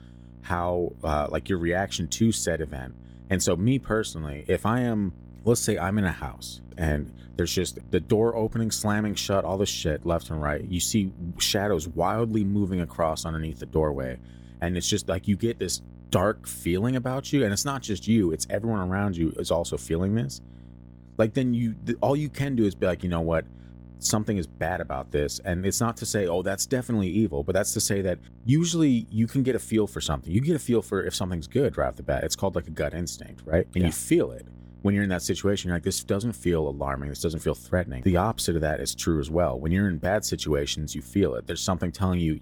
how uh, like your reaction to said event and so me personally if i am let's say i'm in a house and there's just the door opening slamming shut all the shit left and right you see shadows wildly moving across underneath the doorway and it's just like you get this dark feeling about you and it's not just you it's everyone around you is also feeling this like then you th- all you can do is be like you know what something is bad about this and it's not to say oh that's definitely evil but that's to say that usually you can get a feel for something you get a feel for if something's good right off the bat it's called like a gut instinct right and yeah. you feel it when you're in that situation, you're like, this doesn't feel alarming. This doesn't feel threatening. The opposite of that is true as well. When you're in bad situations, you feel it. There's something telling you,